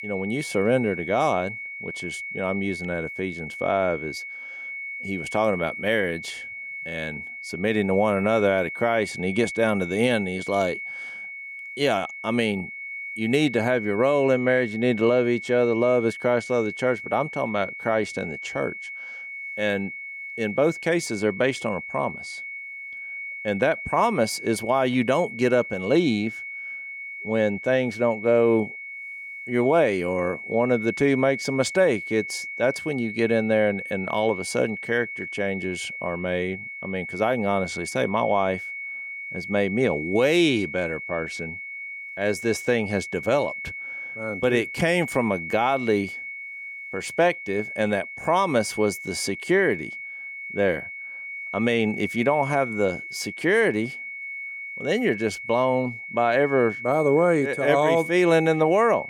you know when you surrender to God, which is you know I'm using that Ephesians five is he was talking about marriage and submitting to one another out of Christ, and he gets down to the end. And he's like, yeah, I mean, you need to have your role in marriage. You need to love each other. Love as Christ loved the church. But I'm talking about Christ and the church. And in both cases, they're based on a promise, and that promise is why you don't get up and leave when things don't go your way, or one of the two makes a mistake. It's that's when you get in there, and, and all of a sudden, character changes are made. I mean, because I can honestly say, my wife has made me a way better person as this thing has developed, right. but it came from a godly. Perspective, and that promise was the security. There, I mean, if you don't have the security, well, then you're just blown by ever. By the way, to every all, feeling in the world